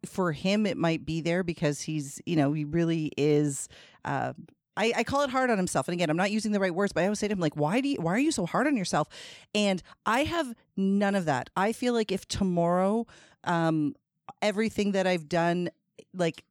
for him it might be there because he's you know he really is. Uh, I, I call it hard on himself. And again, I'm not using the right words, but I always say to him like, "Why do? You, why are you so hard on yourself?" And I have none of that. I feel like if tomorrow um, everything that I've done, like